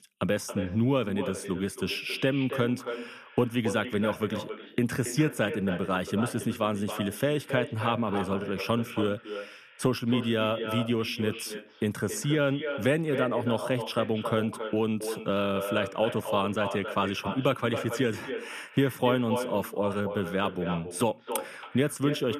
am besten nur, wenn ihr das logistisch stemmen könnt und wie gesagt, wenn ihr auch wirklich interessiert seid in dem Bereich. Ihr müsst jetzt nicht wahnsinnig viele Fähigkeiten haben, aber ihr solltet euch schon für Social Media Videoschnitt interessieren. Wenn ihr dann auch noch Rechtschreibung könnt und äh, vielleicht Autofahren seid, ihr quasi schon überqualifiziert. Wir freuen uns auf eure Bewerbungen. So, und jetzt wünsche ich euch